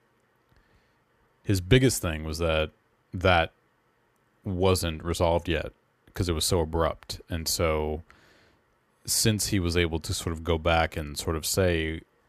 his biggest thing was that that wasn't resolved yet because it was so abrupt. And so since he was able to sort of go back and sort of say